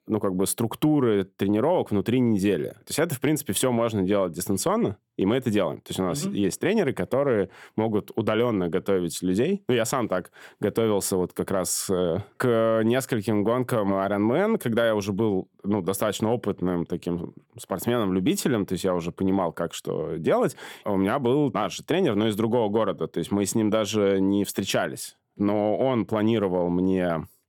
ну, как бы, структуры тренировок внутри недели. То есть, это, в принципе, все можно делать дистанционно. И мы это делаем. То есть у нас mm-hmm. есть тренеры, которые могут удаленно готовить людей. Ну, я сам так готовился вот как раз к нескольким гонкам Ironman, когда я уже был ну, достаточно опытным таким спортсменом-любителем. То есть я уже понимал, как что делать. А у меня был наш тренер, но из другого города. То есть мы с ним даже не встречались. Но он планировал мне